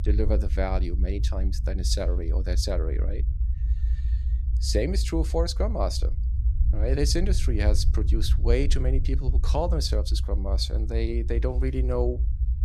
deliver the value, many times than his salary or their salary, right? Same is true for a scrum master. Right? This industry has produced way too many people who call themselves a scrum master and they they don't really know